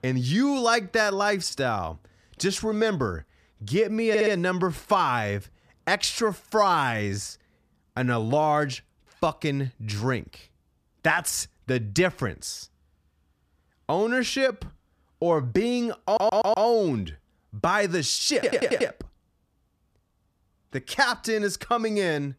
and you like that lifestyle, just remember get me a number five, extra fries, and a large fucking drink. That's the difference. Ownership or being owned by the ship. The captain is coming in